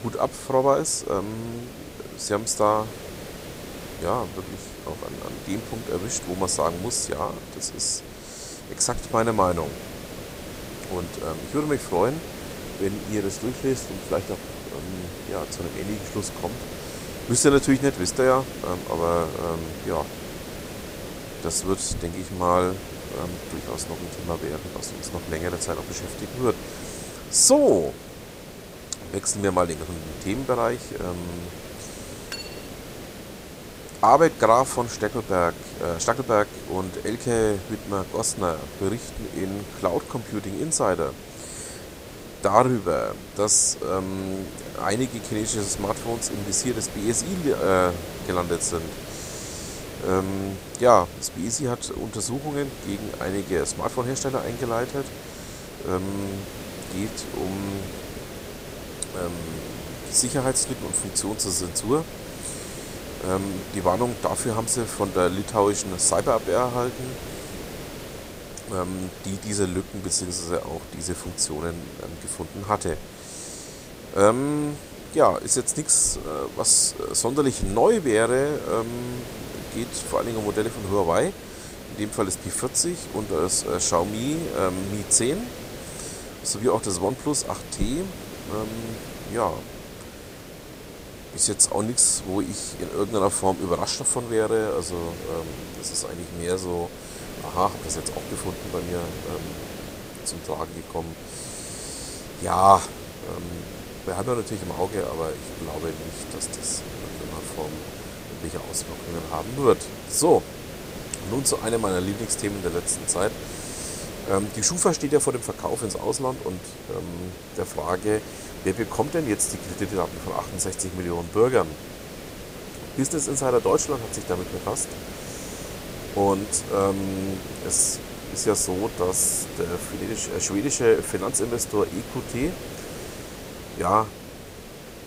ab, Frau Weiß. Ähm, Sie haben es da ja wirklich auch an, an dem Punkt erwischt, wo man sagen muss: Ja, das ist exakt meine Meinung. Und ähm, ich würde mich freuen, wenn ihr das durchlest und vielleicht auch ähm, ja zu einem endigen Schluss kommt. Müsst ihr natürlich nicht, wisst ihr ja. Ähm, aber ähm, ja, das wird denke ich mal. Ähm, durchaus noch ein Thema werden, was uns noch längere Zeit auch beschäftigen wird. So, wechseln wir mal in den Themenbereich. Ähm, Arbeit Graf von Stackelberg äh, Steckelberg und Elke Wittmer-Gossner berichten in Cloud Computing Insider darüber, dass ähm, einige chinesische Smartphones im Visier des BSI äh, gelandet sind. Ähm, ja, BSI hat Untersuchungen gegen einige Smartphone-Hersteller eingeleitet. Ähm, geht um ähm, Sicherheitslücken und Funktionen zur Zensur. Ähm, die Warnung dafür haben sie von der litauischen Cyberabwehr erhalten, ähm, die diese Lücken bzw. auch diese Funktionen ähm, gefunden hatte. Ähm, ja ist jetzt nichts was sonderlich neu wäre ähm, geht vor allen Dingen um Modelle von Huawei in dem Fall das P40 und das Xiaomi ähm, Mi 10 sowie auch das OnePlus 8T ähm, ja ist jetzt auch nichts wo ich in irgendeiner Form überrascht davon wäre also es ähm, ist eigentlich mehr so aha habe das jetzt auch gefunden bei mir ähm, zum Tragen gekommen ja ähm, behalten wir natürlich im Auge, aber ich glaube nicht, dass das in irgendeiner Form irgendwelche Auswirkungen haben wird. So, nun zu einem meiner Lieblingsthemen der letzten Zeit. Ähm, die Schufa steht ja vor dem Verkauf ins Ausland und ähm, der Frage, wer bekommt denn jetzt die Kreditdaten von 68 Millionen Bürgern? Business Insider Deutschland hat sich damit befasst. Und ähm, es ist ja so, dass der äh, schwedische Finanzinvestor EQT, ja,